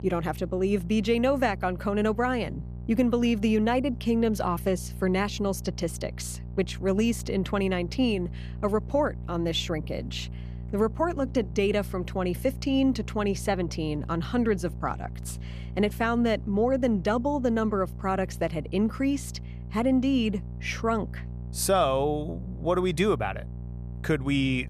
You don't have to believe B.J. Novak on Conan O'Brien. You can believe the United Kingdom's Office for National Statistics, which released in 2019 a report on this shrinkage. The report looked at data from 2015 to 2017 on hundreds of products, and it found that more than double the number of products that had increased had indeed shrunk. So, what do we do about it? Could we